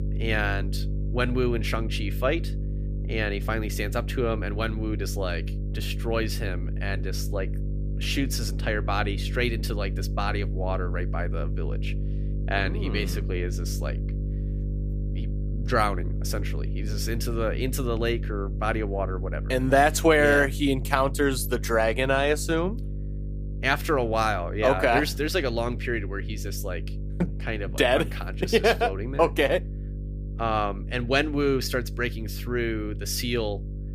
and Wenwu wu and shang-chi fight and he finally stands up to him and Wenwu wu just like destroys him and just like shoots his entire body straight into like this body of water right by the village and Ooh. he basically is this like he drowning essentially. He's just into the into the lake or body of water, or whatever. And that's where yeah. he encounters the dragon, I assume. After a while, yeah. Okay. There's there's like a long period where he's just like kind of dead, unconscious, yeah. floating there. Okay. Um, and when Wu starts breaking through the seal, uh,